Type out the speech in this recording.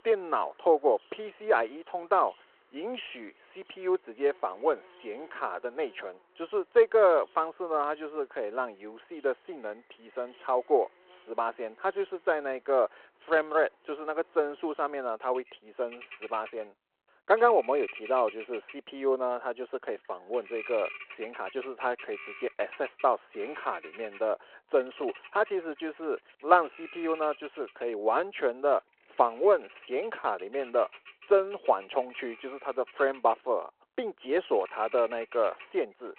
电脑透过 PCIe 通道。允许 CPU 直接访问显卡的内存，就是这个方式呢，它就是可以让游戏的性能提升超过十八仙，它就是在那个 frame rate，就是那个帧数上面呢，它会提升十八仙。刚刚我们有提到，就是 CPU 呢，它就是可以访问这个显卡，就是它可以直接 access 到显卡里面的帧数。它其实就是让 CPU 呢，就是可以完全的访问显卡里面的。真缓冲区就是它的 frame buffer，并解锁它的那个限制